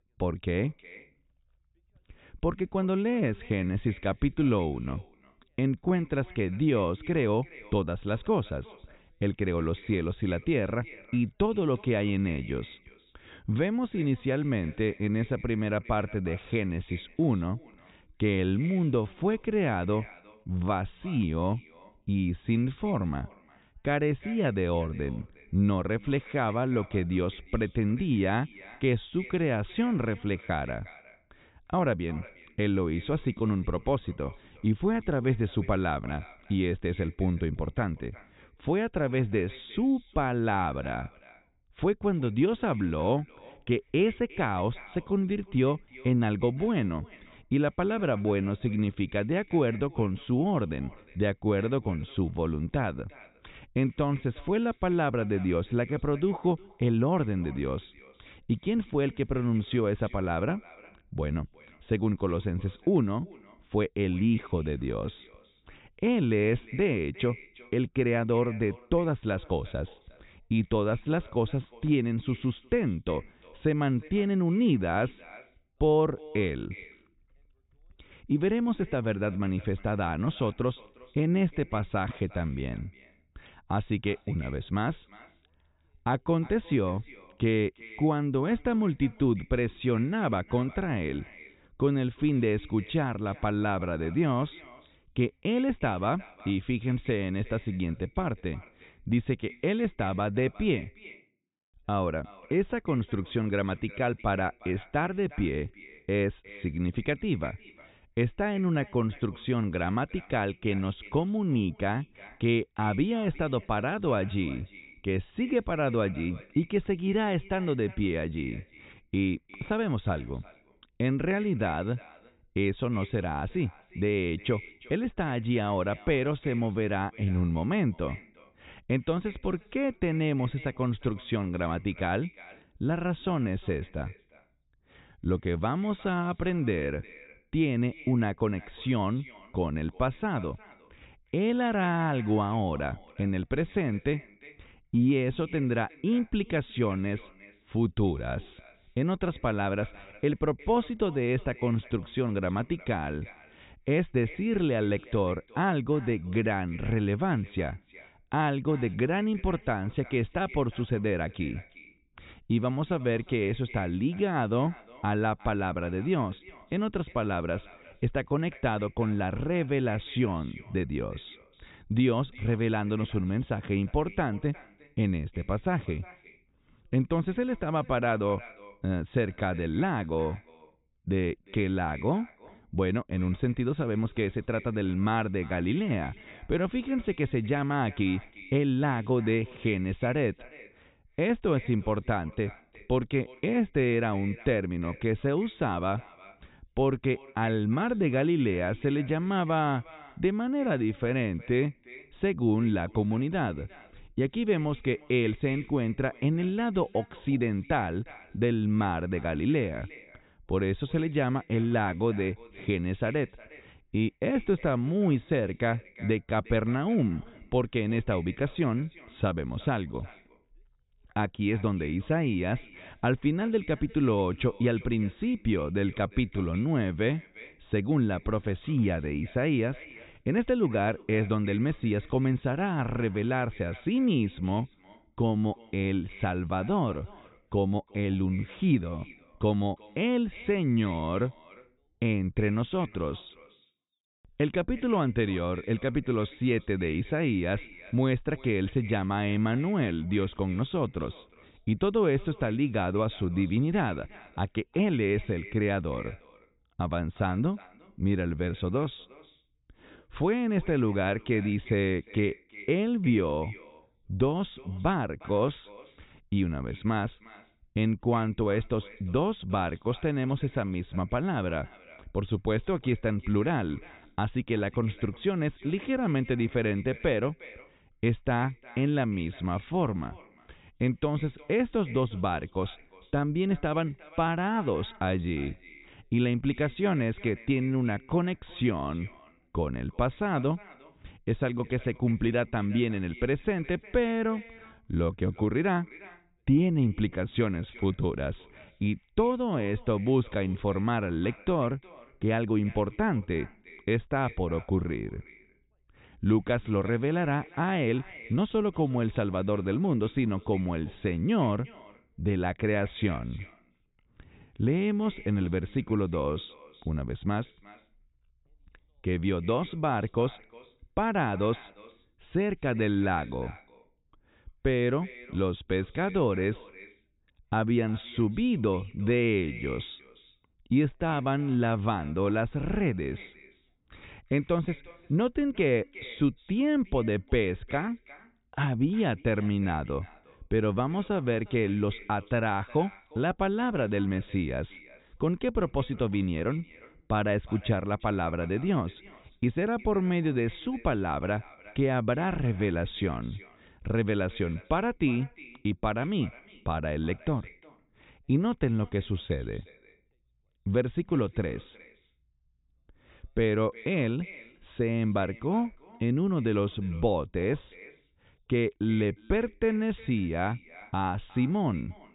¿por qué? Porque cuando lees Génesis capítulo 1, encuentras que Dios creó todas las cosas, Él creó los cielos y la tierra y todo lo que hay en ellos. Vemos inicialmente en esa primera parte de Génesis 1 que el mundo fue creado vacío y sin forma. Carecía de orden, no reflejaba lo que Dios pretendía que su creación reflejara. Ahora bien, Él lo hizo así con un propósito y fue a través de su palabra, y este es el punto importante, fue a través de su palabra. Fue cuando Dios habló que ese caos se convirtió en algo bueno. Y la palabra bueno significa de acuerdo con su orden, de acuerdo con su voluntad. Entonces fue la palabra de Dios la que produjo el orden de Dios. ¿Y quién fue el que pronunció esa palabra? Bueno, según Colosenses 1, fue el Hijo de Dios. Él es, de hecho, el creador de todas las cosas. Y todas las cosas tienen su sustento, se mantienen unidas por Él. Y veremos esta verdad manifestada a nosotros en este pasaje también. Así que, una vez más, aconteció que cuando esta multitud presionaba contra Él, con el fin de escuchar la palabra de Dios, que Él estaba, y fíjense en esta siguiente parte, Dice que él estaba de pie. Ahora, esa construcción gramatical para estar de pie es significativa. Está en una construcción gramatical que nos comunica que había estado parado allí, que sigue parado allí y que seguirá estando de pie allí. Y sabemos algo. En realidad, eso no será así. De hecho, él está allí ahora, pero se moverá en un momento. Entonces, ¿por qué tenemos esa construcción gramatical? La razón es esta. Lo que vamos a aprender tiene una conexión con el pasado. Él hará algo ahora, en el presente, y eso tendrá implicaciones futuras. En otras palabras, el propósito de esta construcción gramatical es decirle al lector algo de gran relevancia algo de gran importancia que está por suceder aquí. Y vamos a ver que eso está ligado a la palabra de Dios. En otras palabras, está conectado con la revelación de Dios. Dios revelándonos un mensaje importante en este pasaje. Entonces Él estaba parado eh, cerca del lago. ¿De qué lago? Bueno, en un sentido sabemos que se trata del Mar de Galilea, pero fíjense que se llama aquí el lago de Genesaret. Esto es importante porque este era un término que se usaba porque al mar de Galilea se le llamaba de manera diferente según la comunidad. Y aquí vemos que él se encuentra en el lado occidental del mar de Galilea. Por eso se le llama el lago de Genezaret. Y esto está muy cerca de Capernaum, porque en esta ubicación sabemos algo. Aquí es donde Isaías, al final del capítulo 8 y al principio del capítulo 9, según la profecía de Isaías, en este lugar es donde el Mesías comenzará a revelarse a sí mismo como el Salvador, como el ungido. Como el Señor entre nosotros. El capítulo anterior, el capítulo 7 de Isaías, muestra que Él se llama Emmanuel, Dios con nosotros. Y todo esto está ligado a su divinidad, a que Él es el Creador. Avanzando, mira el verso 2. Fue en este lugar que dice que Él vio dos barcos y una vez más, en cuanto a estos dos barcos tenemos esa misma palabra. Por supuesto, aquí está en plural, así que la construcción es ligeramente diferente, pero está en la misma forma. Entonces, estos dos barcos también estaban parados allí, y la implicación es que tienen una conexión con el pasado. Es algo que se cumplirá también en el presente, pero lo que ocurrirá tiene implicaciones futuras y todo esto busca informar al lector que algo importante está por ocurrir. Lucas lo revelará a él no sólo como el Salvador del mundo, sino como el Señor de la creación. Leemos en el versículo 2, una vez más, que vio dos barcos parados cerca del lago. Pero, los pescadores habían subido de ellos y estaban lavando las redes. Entonces, noten que su tiempo de pesca había terminado, pero vamos a ver que los atrajo la palabra del Mesías. ¿Con qué propósito vinieron? Para escuchar la palabra de Dios, y será por medio de su palabra que habrá revelación. Revelación para ti y para mí, para el lector. Y noten lo que sucede. Versículo 3. Pero él se embarcó en uno de los botes que le pertenecía a Simón.